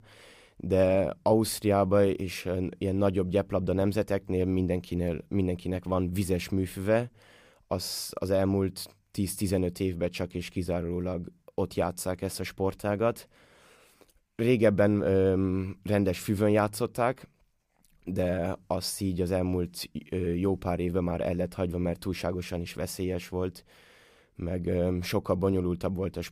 de Ausztriában és ilyen nagyobb gyeplabda nemzeteknél mindenkinél, mindenkinek van vizes műfüve, az, az elmúlt 10-15 évben csak és kizárólag ott játsszák ezt a sportágat, Régebben ö, rendes füvön játszották, de azt így az elmúlt ö, jó pár éve már el lett hagyva, mert túlságosan is veszélyes volt, meg ö, sokkal bonyolultabb volt a